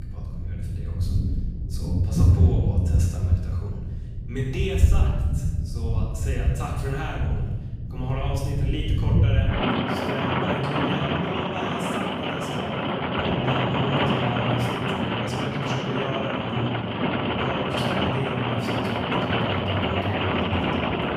på att jag kommer göra det för dig också. Så passa på att testa meditation. Med det sagt så säger jag tack för den här gången. Jag kommer att hålla avsnitten lite kortare. Så ska jag, verkligen, jag har lovat, jag har sagt att jag ska podda många sådana här avsnitt till er och jag ska verkligen försöka göra det men jag har också spelat in några avsnitt som jag inte tycker att det har kommit ut något vettigt och